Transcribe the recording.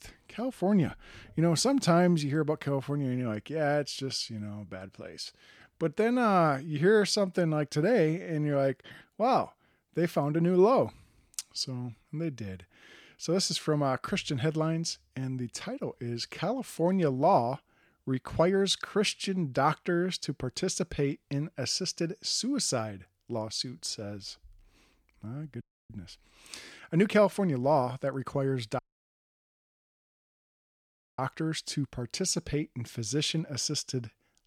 California. You know, sometimes you hear about California and you're like, yeah, it's just, you know, a bad place. But then uh, you hear something like today and you're like, wow, they found a new law. So and they did. So this is from uh, Christian Headlines. And the title is California Law Requires Christian Doctors to Participate in Assisted Suicide, Lawsuit Says. My goodness. A new California law that requires doctors to participate in physician assisted